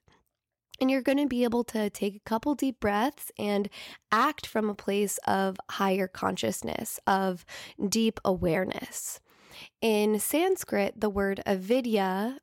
And you're going to be able to take a couple deep breaths and act from a place of higher consciousness, of deep awareness. In Sanskrit, the word avidya